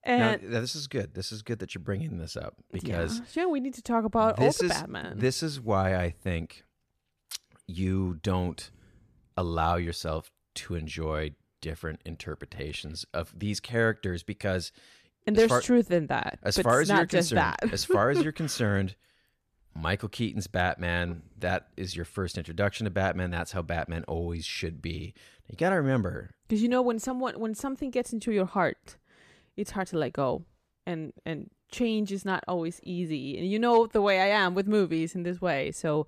and, now, this is good. This is good that you're bringing this up because yeah, sure, we need to talk about this all the Batman. Is, this is why I think you don't allow yourself to enjoy different interpretations of these characters because and there's far, truth in that. As but far it's as not you're concerned, as far as you're concerned, Michael Keaton's Batman—that is your first introduction to Batman. That's how Batman always should be. You gotta remember because you know when someone when something gets into your heart. It's hard to let go and, and change is not always easy. And you know the way I am with movies in this way, so